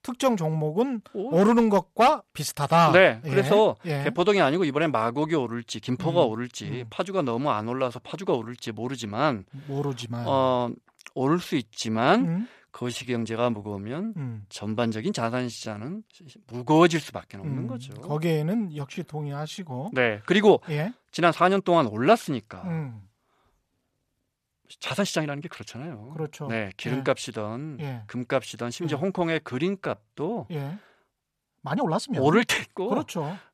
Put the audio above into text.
특정 종목은 오. 오르는 것과 비슷하다. 네, 예. 그래서 개포동이 예. 아니고 이번에 마곡이 오를지 김포가 음. 오를지 음. 파주가 너무 안 올라서 파주가 오를지 모르지만 모르지만 어 오를 수 있지만 음. 거시 경제가 무거우면 음. 전반적인 자산 시장은 무거워질 수밖에 없는 음. 거죠. 거기에는 역시 동의하시고 네, 그리고 예. 지난 4년 동안 올랐으니까 음. 자산 시장이라는 게 그렇잖아요. 그렇죠. 네, 기름값이든금값이든 예. 예. 심지어 예. 홍콩의 그린값도 예. 많이 올랐으면 오를 때 있고, 그렇죠.